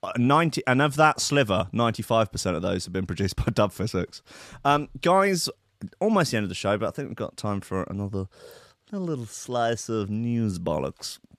Ninety and of that sliver, ninety-five percent of those have been produced by Dub Physics. Um, guys, almost the end of the show, but I think we've got time for another, another little slice of news bollocks.